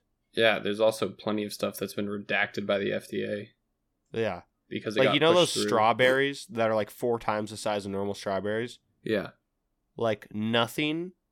yeah there's also plenty of stuff that's been redacted by the fda yeah because like, you know those through. strawberries that are like four times the size of normal strawberries yeah like nothing